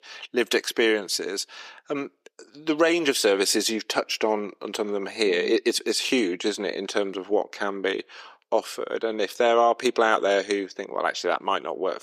lived experiences, um, the range of services you've touched on on some of them here—it's it's huge, isn't it? In terms of what can be. Offered. And if there are people out there who think, well, actually, that might not work